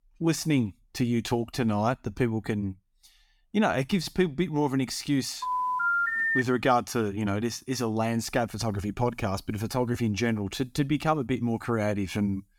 listening to you talk tonight that people can you know, it gives people a bit more of an excuse with regard to you know this is a landscape photography podcast but photography in general to, to become a bit more creative and